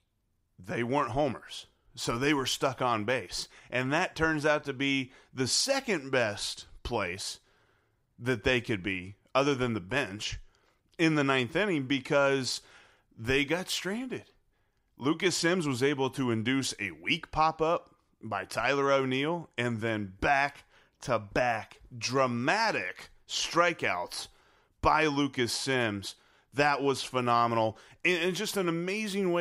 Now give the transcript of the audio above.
they weren't homers. So they were stuck on base. And that turns out to be the second best place that they could be, other than the bench. In the ninth inning, because they got stranded, Lucas Sims was able to induce a weak pop up by Tyler O'Neill, and then back to back dramatic strikeouts by Lucas Sims. That was phenomenal, and, and just an amazing